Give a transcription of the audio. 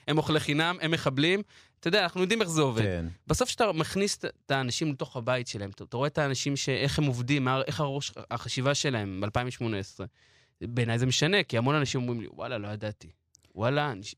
הם אוכלי חינם, הם מחבלים, אתה יודע, אנחנו יודעים איך זה עובד. כן. בסוף כשאתה מכניס את האנשים לתוך הבית שלהם, אתה רואה את האנשים שאיך הם עובדים, מה, איך הראש, החשיבה שלהם ב-2018, בעיניי זה משנה, כי המון אנשים אומרים לי, וואלה, לא ידעתי, וואלה,